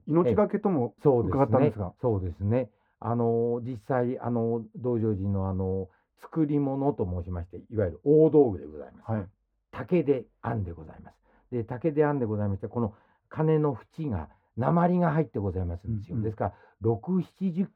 命がけとも伺ったんですが、はいはいはいはい、そうですね,ですねあの実際あの道成寺の,あの作り物と申しましていわゆる大道具でございます、はい、竹で編んでございますで竹で編んでございましてこの金の縁が鉛が入ってございますんですよ、うん、ですから